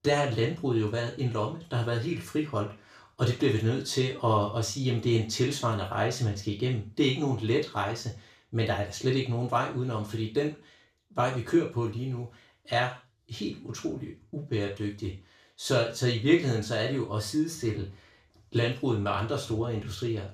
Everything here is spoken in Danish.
Der er landbruget jo været en lomme, der har været helt friholdt, og det bliver vi nødt til at, at sige, at det er en tilsvarende rejse, man skal igennem. Det er ikke nogen let rejse, men der er der slet ikke nogen vej udenom, fordi den vej, vi kører på lige nu, er helt utrolig ubæredygtig. Så, så i virkeligheden så er det jo at sidestille landbruget med andre store industrier